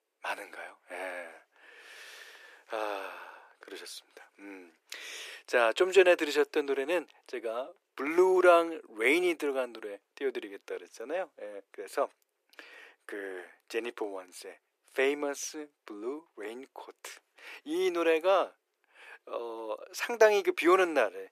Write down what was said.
많은가요? 예. 아, 그러셨습니다. 음 자, 좀 전에 들으셨던 노래는 제가 블루랑 레인이 들어간 노래 띄워드리겠다 그랬잖아요. 예, 그래서 그 제니퍼 원세, famous blue raincoat 이 노래가 어, 상당히 그 비오는 날에